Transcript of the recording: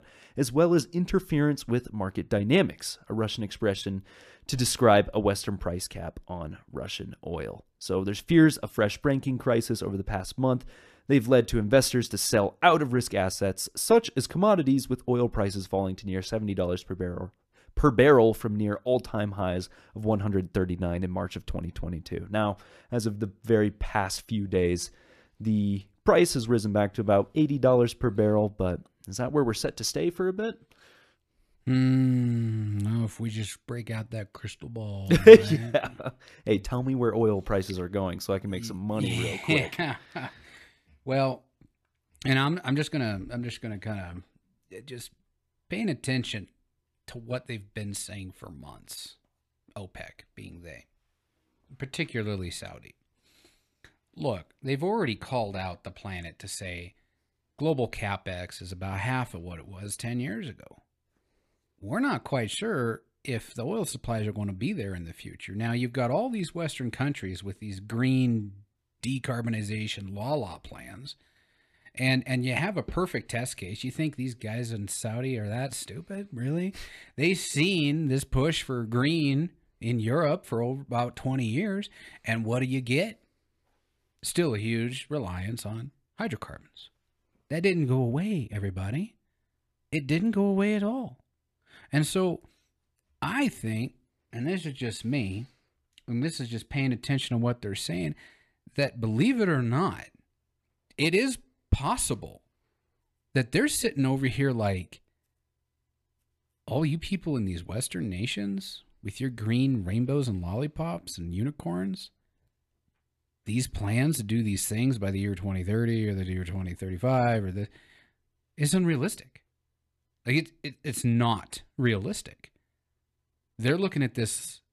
as well as interference with market dynamics a russian expression to describe a western price cap on russian oil so there's fears of fresh banking crisis over the past month They've led to investors to sell out of risk assets such as commodities with oil prices falling to near seventy dollars per barrel per barrel from near all time highs of one hundred and thirty-nine in March of twenty twenty two. Now, as of the very past few days, the price has risen back to about eighty dollars per barrel, but is that where we're set to stay for a bit? Hmm, no, if we just break out that crystal ball. Right? yeah. Hey, tell me where oil prices are going so I can make some money yeah. real quick. Well, and I'm, I'm just gonna, I'm just gonna kind of just paying attention to what they've been saying for months. OPEC, being they, particularly Saudi. Look, they've already called out the planet to say global capex is about half of what it was ten years ago. We're not quite sure if the oil supplies are going to be there in the future. Now you've got all these Western countries with these green. Decarbonization la la plans, and and you have a perfect test case. You think these guys in Saudi are that stupid? Really? They've seen this push for green in Europe for over about 20 years, and what do you get? Still a huge reliance on hydrocarbons. That didn't go away, everybody. It didn't go away at all. And so I think, and this is just me, and this is just paying attention to what they're saying that believe it or not it is possible that they're sitting over here like all oh, you people in these western nations with your green rainbows and lollipops and unicorns these plans to do these things by the year 2030 or the year 2035 or the is unrealistic like it, it it's not realistic they're looking at this